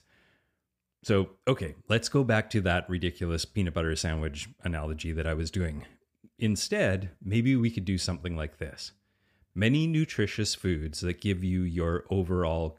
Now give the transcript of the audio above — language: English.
So, okay, let's go back to that ridiculous peanut butter sandwich analogy that I was doing. Instead, maybe we could do something like this Many nutritious foods that give you your overall